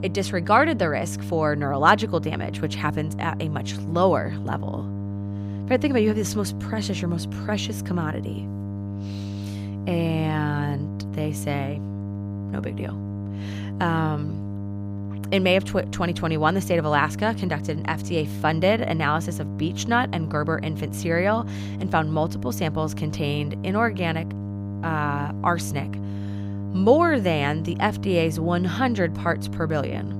It disregarded the risk for neurological damage, which happens at a much lower level. But think about it, you have this most precious, your most precious commodity. And they say, no big deal. Um, in May of tw- 2021, the state of Alaska conducted an FDA funded analysis of beechnut and Gerber infant cereal and found multiple samples contained inorganic uh, arsenic, more than the FDA's 100 parts per billion.